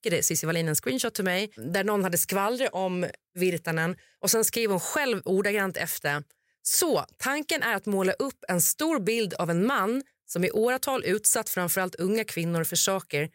så skickade en screenshot till mig där någon hade skvaller om Virtanen. Och sen skrev hon själv ordagrant efter. Så, tanken är att måla upp en stor bild av en man som i åratal utsatt framförallt unga kvinnor för saker